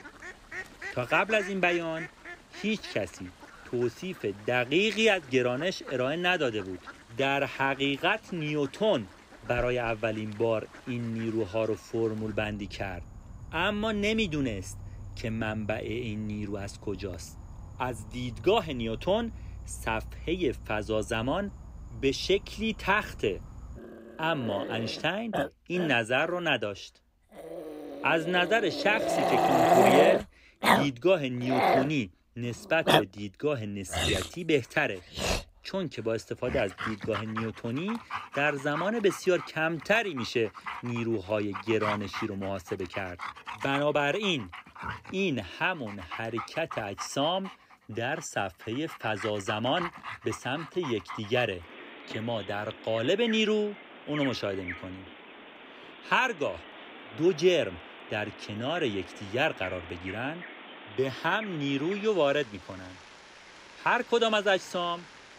تا قبل از این بیان هیچ کسی توصیف دقیقی از گرانش ارائه نداده بود در حقیقت نیوتون برای اولین بار این نیروها رو فرمول بندی کرد اما نمیدونست که منبع این نیرو از کجاست از دیدگاه نیوتون صفحه فضا به شکلی تخته اما انشتین این نظر رو نداشت از نظر شخصی که کنکوریه دیدگاه نیوتونی نسبت به دیدگاه نسبیتی بهتره چون که با استفاده از دیدگاه نیوتونی در زمان بسیار کمتری میشه نیروهای گرانشی رو محاسبه کرد بنابراین این همون حرکت اجسام در صفحه فضا زمان به سمت یکدیگره که ما در قالب نیرو اونو مشاهده میکنیم هرگاه دو جرم در کنار یکدیگر قرار بگیرن به هم نیروی و وارد می کنند. هر کدام از اجسام